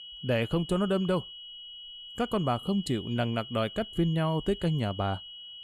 đẻ không cho nó đâm đâu các con bà không chịu nặng nặc đòi cắt phiên nhau tới canh nhà bà